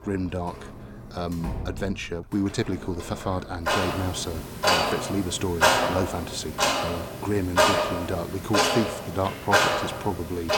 grimdark um, adventure. We would typically call the Fafard and Grey Mouser uh, Fritz Lieber stories low fantasy. Uh, grim and gritty and dark. we call thief the dark project is probably